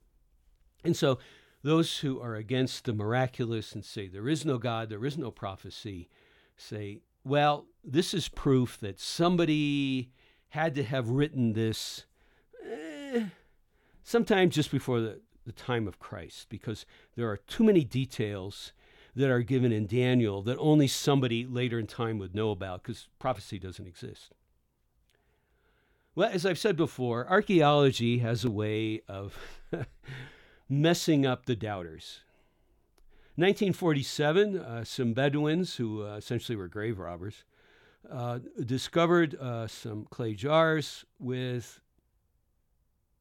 And so, those who are against the miraculous and say, there is no God, there is no prophecy, say, well, this is proof that somebody had to have written this eh, sometime just before the the time of christ because there are too many details that are given in daniel that only somebody later in time would know about because prophecy doesn't exist well as i've said before archaeology has a way of messing up the doubters 1947 uh, some bedouins who uh, essentially were grave robbers uh, discovered uh, some clay jars with